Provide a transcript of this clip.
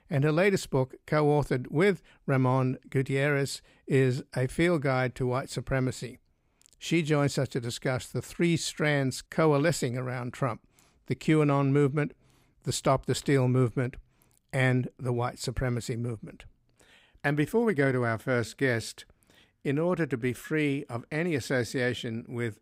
And her latest book, co authored with Ramon Gutierrez, is A Field Guide to White Supremacy. She joins us to discuss the three strands coalescing around Trump the QAnon movement, the Stop the Steal movement, and the White Supremacy movement. And before we go to our first guest, in order to be free of any association with